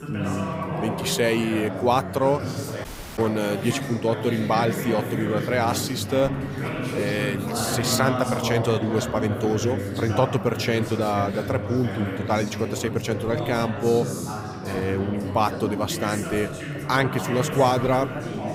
mh, 26-4 con 10.8 rimbalzi, 8,3 assist. Il 60% da 2 spaventoso 38% da 3 punti, un totale di 56% dal campo, è un impatto devastante anche sulla squadra,